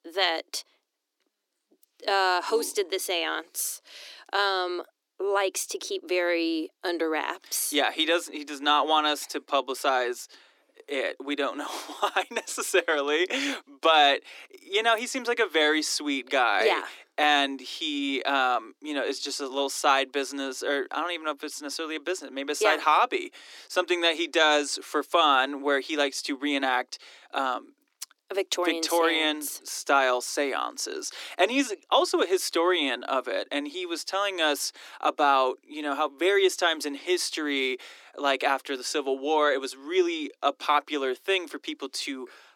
that uh hosted Ooh. the seance um likes to keep very under wraps, yeah, he doesn't he does not want us to publicize it we don't know why necessarily but you know he seems like a very sweet guy yeah. and he um you know it's just a little side business or i don't even know if it's necessarily a business maybe a yeah. side hobby something that he does for fun where he likes to reenact um Victorian, Victorian seance. style seances. And he's also a historian of it. And he was telling us about, you know, how various times in history, like after the Civil War, it was really a popular thing for people to